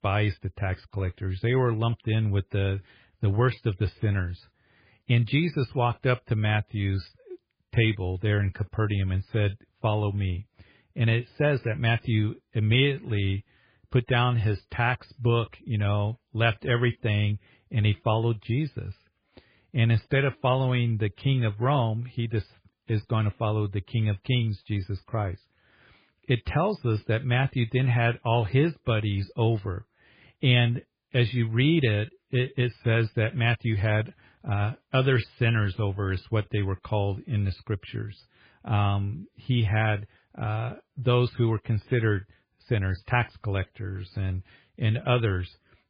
the tax collectors they were lumped in with the the worst of the sinners and Jesus walked up to Matthew's table there in Capernaum and said follow me and it says that Matthew immediately Put down his tax book, you know, left everything, and he followed Jesus. And instead of following the king of Rome, he dis- is going to follow the king of kings, Jesus Christ. It tells us that Matthew then had all his buddies over. And as you read it, it, it says that Matthew had uh, other sinners over, is what they were called in the scriptures. Um, he had uh, those who were considered sinners tax collectors and and others